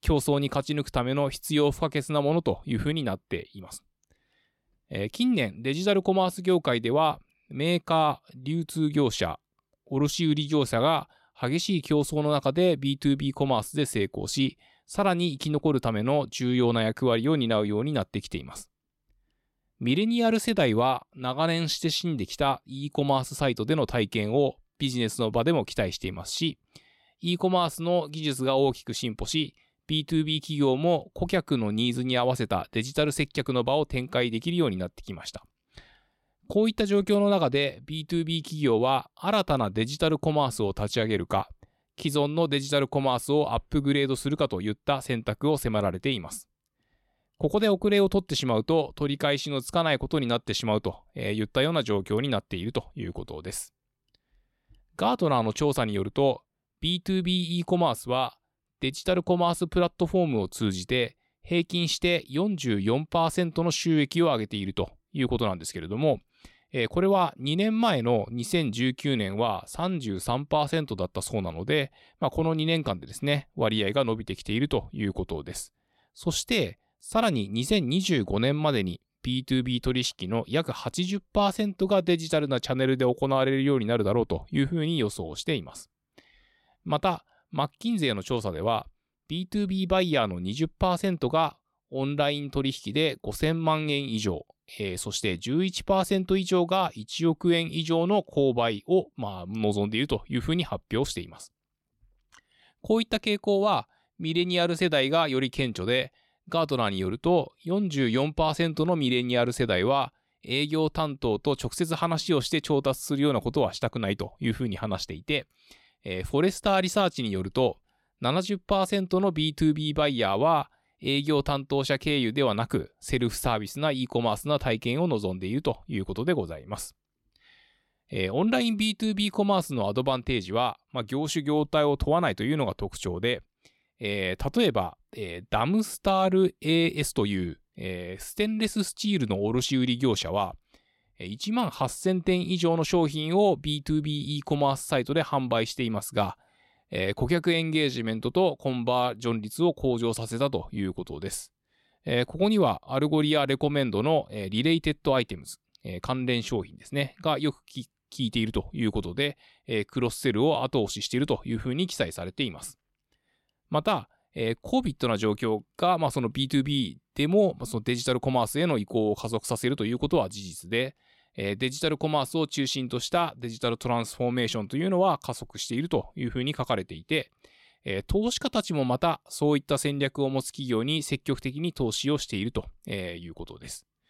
競争に勝ち抜くための必要不可欠なものというふうになっています。えー、近年デジタルコマース業界では、メーカー、流通業者、卸売業者が激しい競争の中で B2B コマースで成功し、さらに生き残るための重要な役割を担うようになってきています。ミレニアル世代は長年して死んできた E コマースサイトでの体験をビジネスの場でも期待していますし、E コマースの技術が大きく進歩し、B2B 企業も顧客のニーズに合わせたデジタル接客の場を展開できるようになってきました。こういった状況の中で B2B 企業は新たなデジタルコマースを立ち上げるか既存のデジタルコマースをアップグレードするかといった選択を迫られています。ここで遅れをとってしまうと取り返しのつかないことになってしまうと、えー、言ったような状況になっているということです。ガートナーの調査によると B2B e コマースはデジタルコマースプラットフォームを通じて平均して44%の収益を上げているということなんですけれども、これは2年前の2019年は33%だったそうなので、まあ、この2年間でですね、割合が伸びてきているということです。そして、さらに2025年までに B2B 取引の約80%がデジタルなチャンネルで行われるようになるだろうというふうに予想しています。また、マッキンゼーの調査では、B2B バイヤーの20%がオンライン取引で5000万円以上、えー、そして11%以上が1億円以上の購買をまあ望んでいるというふうに発表していますこういった傾向はミレニアル世代がより顕著でガートナーによると44%のミレニアル世代は営業担当と直接話をして調達するようなことはしたくないというふうに話していて、えー、フォレスターリサーチによると70%の B2B バイヤーは営業担当者経由ではなくセルフサービスな e コマースな体験を望んでいるということでございます、えー、オンライン B2B コマースのアドバンテージは、まあ、業種業態を問わないというのが特徴で、えー、例えば、えー、ダムスタール AS という、えー、ステンレススチールの卸売業者は1万8000点以上の商品を B2Be コマースサイトで販売していますがえー、顧客エンゲージメントとコンバージョン率を向上させたということです。えー、ここにはアルゴリアレコメンドの、えー、リレイテッドアイテムズ、えー、関連商品ですね、がよく聞いているということで、えー、クロスセルを後押ししているというふうに記載されています。また、コ、えービットな状況が、まあ、その B2B でも、まあ、そのデジタルコマースへの移行を加速させるということは事実で、デジタルコマースを中心としたデジタルトランスフォーメーションというのは加速しているというふうに書かれていて、投資家たちもまたそういった戦略を持つ企業に積極的に投資をしているということです